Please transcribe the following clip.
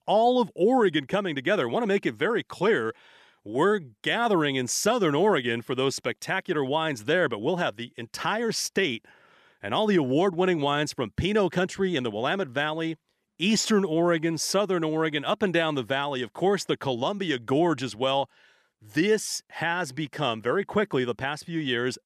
all of Oregon coming together. I want to make it very clear. We're gathering in southern Oregon for those spectacular wines there, but we'll have the entire state and all the award winning wines from Pinot Country in the Willamette Valley, eastern Oregon, southern Oregon, up and down the valley. Of course, the Columbia Gorge as well. This has become very quickly the past few years